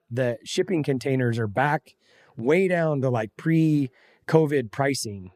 that shipping containers are back way down to like pre COVID pricing.